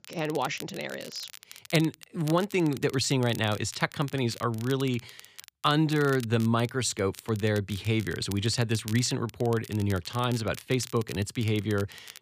and Washington areas. And one thing that we're seeing right now is tech companies are really under the microscope for their behaviors. We just had this recent report in the New York Times about Facebook and its behavior.